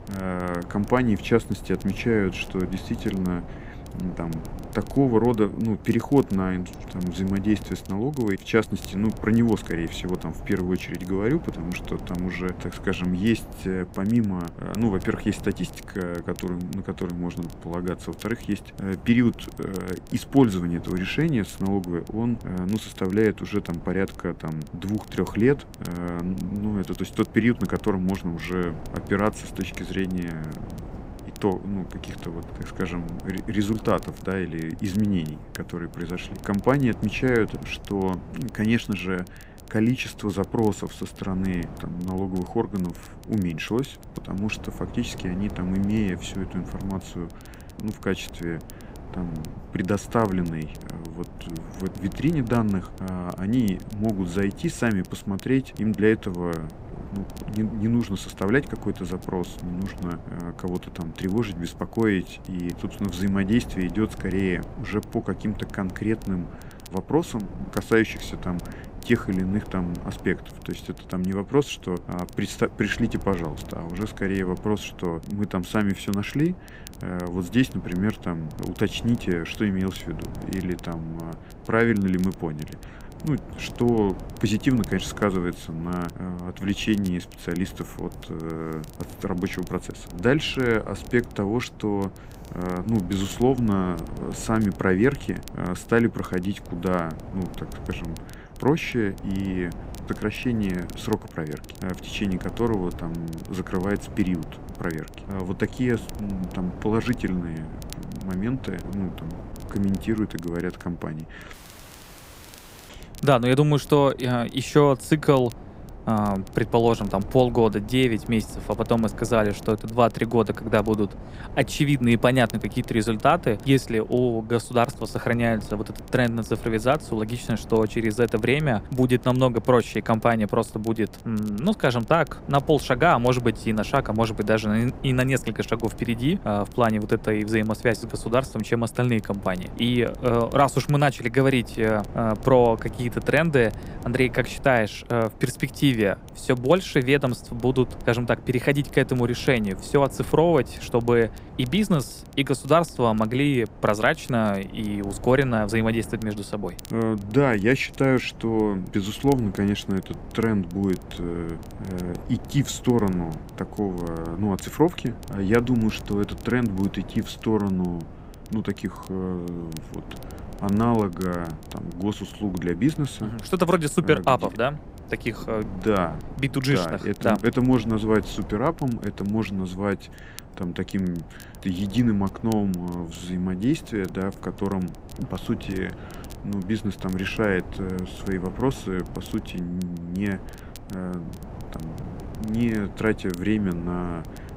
Компании в частности отмечают, что действительно там такого рода ну, переход на там, взаимодействие с налоговой. В частности, ну, про него, скорее всего, там, в первую очередь говорю, потому что там уже, так скажем, есть помимо... Ну, во-первых, есть статистика, который, на которую можно полагаться. Во-вторых, есть период использования этого решения с налоговой. Он ну, составляет уже там, порядка там, двух-трех лет. Ну, это то есть тот период, на котором можно уже опираться с точки зрения и то, ну, каких-то вот, так скажем, результатов, да, или изменений, которые произошли. Компании отмечают, что, конечно же, количество запросов со стороны там, налоговых органов уменьшилось, потому что фактически они там, имея всю эту информацию, ну, в качестве там предоставленной вот в витрине данных они могут зайти сами посмотреть им для этого ну, не, не нужно составлять какой-то запрос не нужно кого-то там тревожить беспокоить и собственно взаимодействие идет скорее уже по каким-то конкретным вопросам касающихся там тех или иных там аспектов то есть это там не вопрос что а, приста- пришлите пожалуйста а уже скорее вопрос что мы там сами все нашли вот здесь, например, там уточните, что имелось в виду или там правильно ли мы поняли ну, что позитивно, конечно, сказывается на отвлечении специалистов от от рабочего процесса дальше аспект того, что ну безусловно сами проверки стали проходить куда ну так скажем проще и сокращение срока проверки, в течение которого там закрывается период проверки. Вот такие там положительные моменты, ну там комментируют и говорят компании. Да, но я думаю, что еще цикл предположим, там полгода, 9 месяцев, а потом мы сказали, что это 2-3 года, когда будут очевидны и понятны какие-то результаты. Если у государства сохраняется вот этот тренд на цифровизацию, логично, что через это время будет намного проще, и компания просто будет, ну, скажем так, на полшага, а может быть и на шаг, а может быть даже и на несколько шагов впереди в плане вот этой взаимосвязи с государством, чем остальные компании. И раз уж мы начали говорить про какие-то тренды, Андрей, как считаешь, в перспективе все больше ведомств будут, скажем так, переходить к этому решению, все оцифровывать, чтобы и бизнес, и государство могли прозрачно и ускоренно взаимодействовать между собой. Да, я считаю, что, безусловно, конечно, этот тренд будет идти в сторону такого, ну, оцифровки. Я думаю, что этот тренд будет идти в сторону, ну, таких вот аналога там госуслуг для бизнеса. Что-то вроде супер-апов, где... да? таких B2G-шных. да это да. это можно назвать суперапом это можно назвать там таким единым окном взаимодействия да в котором по сути ну бизнес там решает свои вопросы по сути не там, не тратя время на